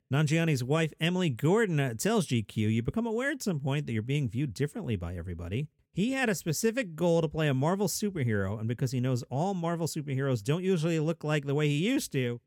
Nanjiani's wife, Emily Gordon, tells GQ, You become aware at some point that you're being viewed differently by everybody. He had a specific goal to play a Marvel superhero, and because he knows all Marvel superheroes don't usually look like the way he used to,